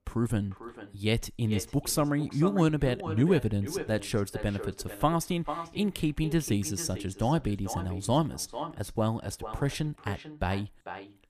proven. Yet, in this book summary, you'll learn about new evidence that shows the benefits of fasting in keeping diseases such as diabetes and Alzheimer's, as well as depression at bay.